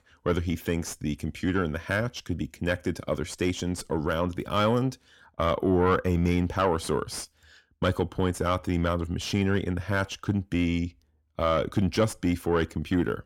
whether he thinks the computer in the hatch could be connected to other stations around the island uh, or a main power source. Michael points out the amount of machinery in the hatch couldn't be uh, couldn't just be for a computer.